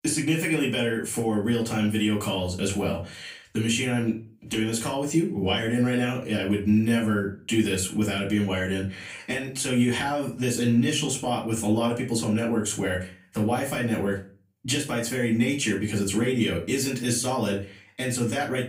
It's significantly better for real time video calls as well. The machine I'm Doing this call with you, wired in right now. I would never do this without it being wired in. And so you have this initial spot with a lot of people's home networks where the Wi Fi network, just by its very nature, because it's radio, isn't as solid. And so that right